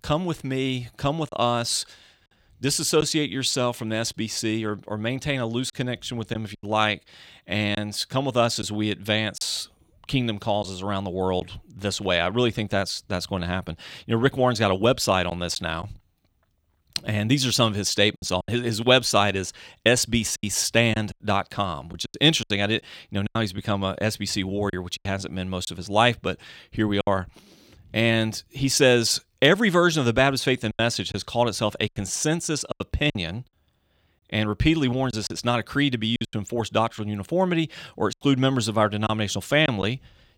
come with me come with us disassociate yourself from the sbc or, or maintain a loose connection with them if you'd like and come with us as we advance kingdom causes around the world this way i really think that's, that's going to happen you know rick warren's got a website on this now and these are some of his statements on his website is sbcstand.com which is interesting I did you know now he's become a sbc warrior which he hasn't been most of his life but here we are and he says every version of the baptist faith and message has called itself a consensus of opinion and repeatedly warns us it's not a creed to be used to enforce doctrinal uniformity or exclude members of our denominational family